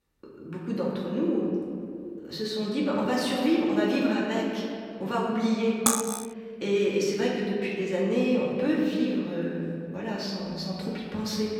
beaucoup d'entre nous se sont dit ben, :« On va survivre, on va vivre avec, on va oublier. » Et c'est vrai que depuis des années, on peut vivre, euh, voilà, sans, sans trop y penser,